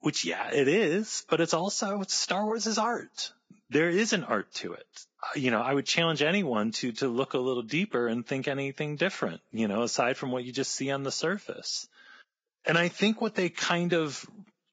which yeah it is but it's also Star Wars is art there is an art to it uh, you know I would challenge anyone to to look a little deeper and think anything different you know aside from what you just see on the surface and I think what they kind of